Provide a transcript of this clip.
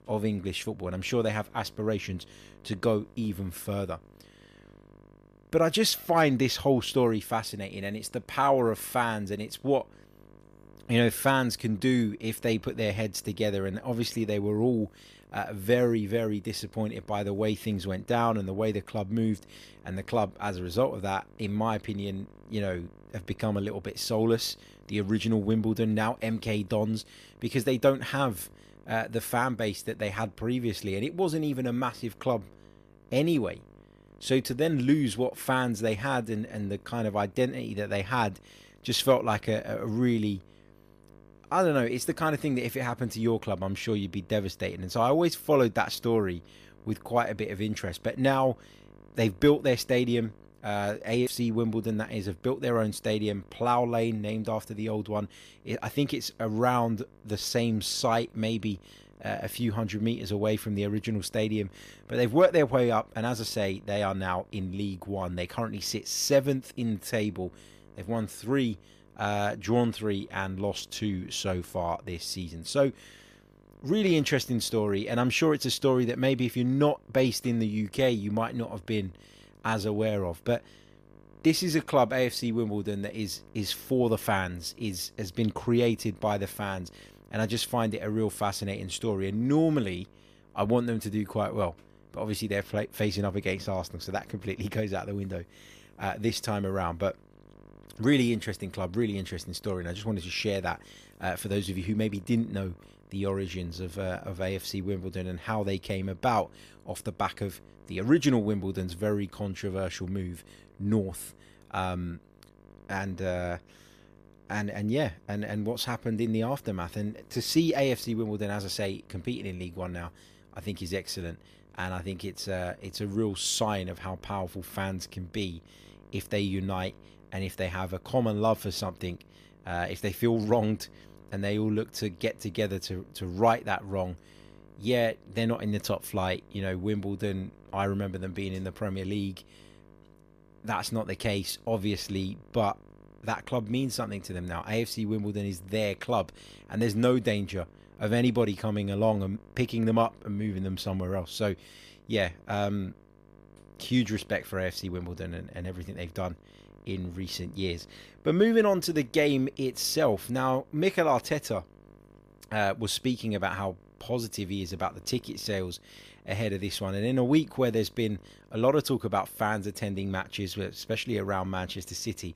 of English football and I'm sure they have aspirations to go even further. But I just find this whole story fascinating and it's the power of fans and it's what you know fans can do if they put their heads together and obviously they were all uh, very very disappointed by the way things went down and the way the club moved and the club as a result of that in my opinion you know have become a little bit soulless the original Wimbledon now MK Dons because they don't have uh, the fan base that they had previously and it wasn't even a massive club anyway so to then lose what fans they had and, and the kind of identity that they had just felt like a, a really i don't know it's the kind of thing that if it happened to your club i'm sure you'd be devastated and so i always followed that story with quite a bit of interest but now they've built their stadium uh, AFC Wimbledon, that is, have built their own stadium, Plough Lane, named after the old one. It, I think it's around the same site, maybe uh, a few hundred metres away from the original stadium. But they've worked their way up, and as I say, they are now in League One. They currently sit seventh in the table. They've won three, uh, drawn three, and lost two so far this season. So, really interesting story, and I'm sure it's a story that maybe if you're not based in the UK, you might not have been as aware of but this is a club afc wimbledon that is is for the fans is has been created by the fans and i just find it a real fascinating story and normally i want them to do quite well but obviously they're pl- facing up against arsenal so that completely goes out the window uh, this time around but really interesting club really interesting story and i just wanted to share that uh, for those of you who maybe didn't know the origins of uh, of afc wimbledon and how they came about off the back of the original Wimbledon's very controversial move north, um, and uh, and and yeah, and, and what's happened in the aftermath, and to see AFC Wimbledon, as I say, competing in League One now, I think is excellent, and I think it's a, it's a real sign of how powerful fans can be if they unite and if they have a common love for something, uh, if they feel wronged, and they all look to get together to to right that wrong. Yeah, they're not in the top flight, you know Wimbledon. I remember them being in the Premier League. That's not the case, obviously, but that club means something to them now. AFC Wimbledon is their club, and there's no danger of anybody coming along and picking them up and moving them somewhere else. So, yeah, um, huge respect for AFC Wimbledon and, and everything they've done in recent years. But moving on to the game itself now, Mikel Arteta uh, was speaking about how positive he is about the ticket sales ahead of this one and in a week where there's been a lot of talk about fans attending matches especially around Manchester City